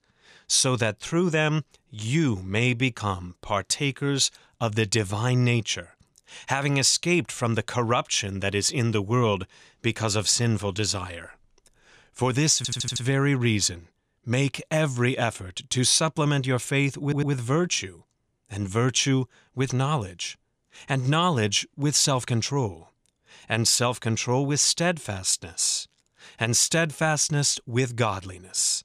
so that through them you may become partakers of the divine nature, having escaped from the corruption that is in the world because of sinful desire. For this very reason, Make every effort to supplement your faith with virtue, and virtue with knowledge, and knowledge with self-control, and self-control with steadfastness, and steadfastness with godliness,